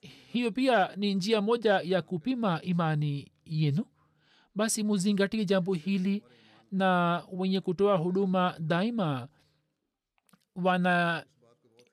hiyo pia ni njia moja ya kupima imani yenu basi muzingatie jambo hili na wenye kutoa huduma dhaima